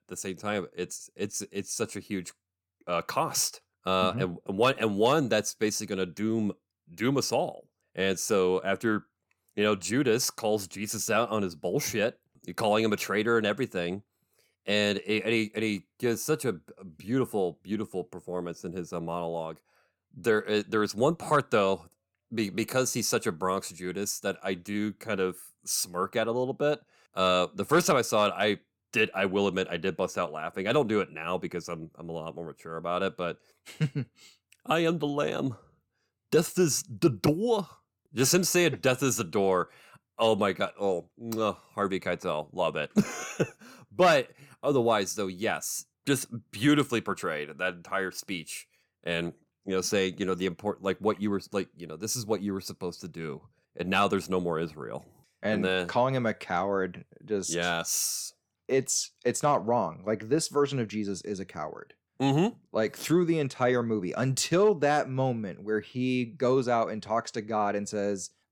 the same time it's it's it's such a huge uh, cost uh, mm-hmm. and one and one that's basically going to doom doom us all and so after you know, Judas calls Jesus out on his bullshit, calling him a traitor and everything, and, and he and he gives such a beautiful, beautiful performance in his uh, monologue. There, is, there is one part though, be, because he's such a Bronx Judas that I do kind of smirk at a little bit. Uh, the first time I saw it, I did. I will admit, I did bust out laughing. I don't do it now because I'm I'm a lot more mature about it. But I am the lamb. Death is the door. Just him saying "death is the door." Oh my god! Oh, oh Harvey Keitel, love it. but otherwise, though, yes, just beautifully portrayed that entire speech, and you know, say, you know the important, like what you were, like you know, this is what you were supposed to do, and now there's no more Israel, and, and then, calling him a coward. Just yes, it's it's not wrong. Like this version of Jesus is a coward. Mm-hmm. Like through the entire movie, until that moment where he goes out and talks to God and says,